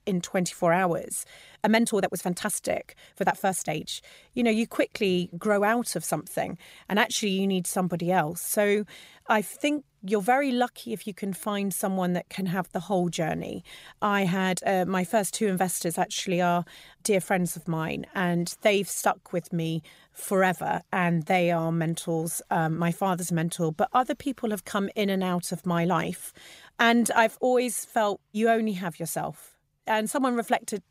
in 24 hours. A mentor that was fantastic for that first stage, you know, you quickly grow out of something, and actually, you need somebody else. So I think you're very lucky if you can find someone that can have the whole journey. I had uh, my first two investors actually are dear friends of mine, and they've stuck with me forever and they are mentors um, my father's a mentor but other people have come in and out of my life and i've always felt you only have yourself and someone reflected